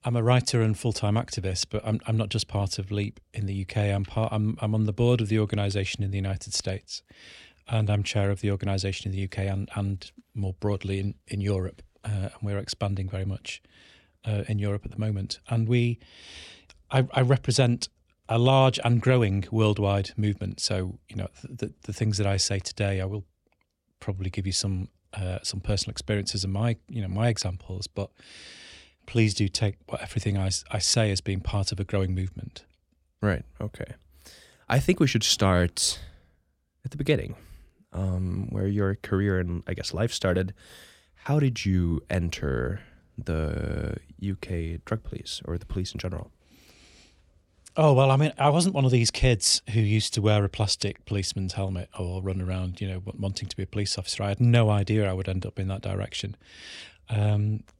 I'm a writer and full-time activist, but I'm, I'm not just part of Leap in the UK. I'm part I'm, I'm on the board of the organisation in the United States, and I'm chair of the organisation in the UK and, and more broadly in in Europe, uh, and we are expanding very much uh, in Europe at the moment. And we, I, I represent a large and growing worldwide movement. So you know th- the the things that I say today, I will probably give you some uh, some personal experiences and my you know my examples, but. Please do take what, everything I, I say as being part of a growing movement. Right. Okay. I think we should start at the beginning, um, where your career and I guess life started. How did you enter the UK drug police or the police in general? Oh, well, I mean, I wasn't one of these kids who used to wear a plastic policeman's helmet or run around, you know, wanting to be a police officer. I had no idea I would end up in that direction. Um,